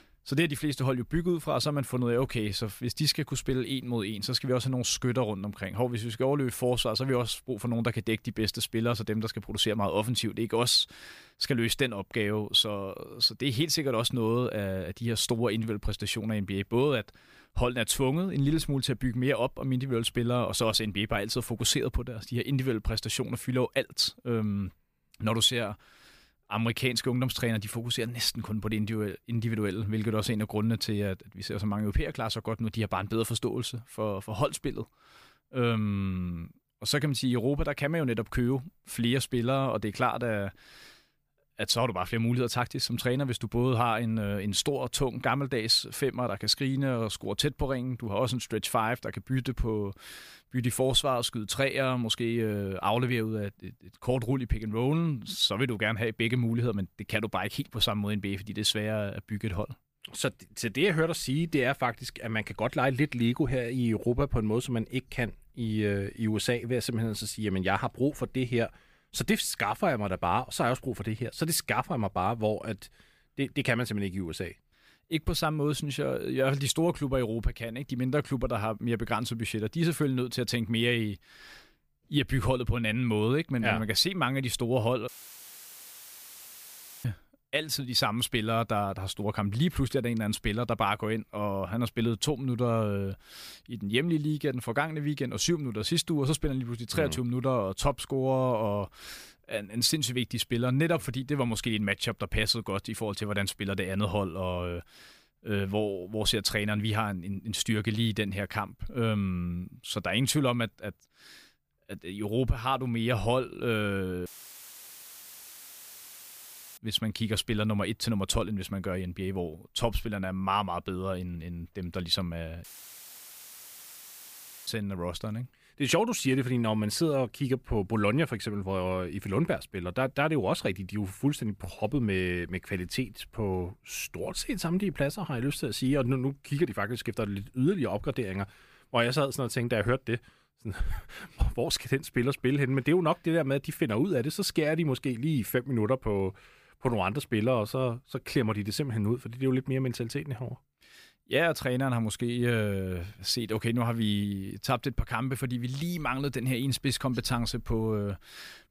så det er de fleste hold jo bygget ud fra, så har man fundet ud af, okay, så hvis de skal kunne spille en mod en, så skal vi også have nogle skytter rundt omkring. Hvor hvis vi skal overleve forsvar, så har vi også brug for nogen, der kan dække de bedste spillere, så dem, der skal producere meget offensivt, ikke også skal løse den opgave. Så, så, det er helt sikkert også noget af de her store individuelle præstationer i NBA. Både at holdene er tvunget en lille smule til at bygge mere op om individuelle spillere, og så også NBA bare er altid fokuseret på det. De her individuelle præstationer fylder jo alt, øhm, når du ser amerikanske ungdomstræner, de fokuserer næsten kun på det individuelle, hvilket også er en af grundene til, at vi ser så mange europæer klasse godt nu, de har bare en bedre forståelse for, for holdspillet. Øhm, og så kan man sige, at i Europa, der kan man jo netop købe flere spillere, og det er klart, at at så har du bare flere muligheder taktisk som træner, hvis du både har en, en stor, tung, gammeldags femmer, der kan skrine og score tæt på ringen. Du har også en stretch 5, der kan bytte på bytte i forsvar og skyde træer, måske aflevere ud af et, et kort rul i pick and roll. Så vil du gerne have begge muligheder, men det kan du bare ikke helt på samme måde i NBA, fordi det er sværere at bygge et hold. Så det, det, jeg hørte dig sige, det er faktisk, at man kan godt lege lidt Lego her i Europa på en måde, som man ikke kan i, i USA, ved at simpelthen så sige, at jeg har brug for det her, så det skaffer jeg mig da bare, og så har jeg også brug for det her. Så det skaffer jeg mig bare, hvor at det, det kan man simpelthen ikke i USA. Ikke på samme måde, synes jeg. I hvert fald de store klubber i Europa kan ikke. De mindre klubber, der har mere begrænsede budgetter, de er selvfølgelig nødt til at tænke mere i, i at bygge holdet på en anden måde. ikke? Men, ja. men man kan se mange af de store hold, Altid de samme spillere, der, der har store kampe. Lige pludselig er der en eller anden spiller, der bare går ind, og han har spillet to minutter øh, i den hjemlige liga den forgangne weekend, og syv minutter sidste uge, og så spiller han lige pludselig 23 mm. minutter, og topscorer, og er en, en sindssygt vigtig spiller. Netop fordi det var måske en matchup, der passede godt i forhold til, hvordan spiller det andet hold, og øh, hvor, hvor ser træneren vi har en, en, en styrke lige i den her kamp. Øhm, så der er ingen tvivl om, at i at, at Europa har du mere hold, øh, hvis man kigger spiller nummer 1 til nummer 12, end hvis man gør i NBA, hvor topspillerne er meget, meget bedre end, end dem, der ligesom er pølseenden af rosteren. Ikke? Det er sjovt, du siger det, fordi når man sidder og kigger på Bologna for eksempel, hvor, hvor i Lundberg spiller, der, der, er det jo også rigtigt. De er jo fuldstændig proppet med, med kvalitet på stort set samme de pladser, har jeg lyst til at sige. Og nu, nu, kigger de faktisk efter lidt yderligere opgraderinger, Og jeg sad sådan og tænkte, da jeg hørte det, sådan, hvor skal den spiller spille hen? Men det er jo nok det der med, at de finder ud af det, så skærer de måske lige fem minutter på, på nogle andre spillere, og så, så klemmer de det simpelthen ud, fordi det er jo lidt mere mentaliteten herovre. Ja, og træneren har måske øh, set, okay, nu har vi tabt et par kampe, fordi vi lige manglede den her spidskompetence på øh,